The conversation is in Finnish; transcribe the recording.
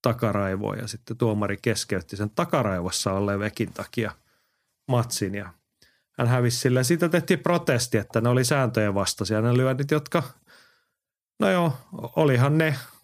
takaraivo ja sitten tuomari keskeytti sen takaraivossa olleen vekin takia matsin ja hän hävisi sillä. Siitä tehtiin protesti, että ne oli sääntöjen vastaisia ne lyönnit, jo jotka, no joo, olihan ne.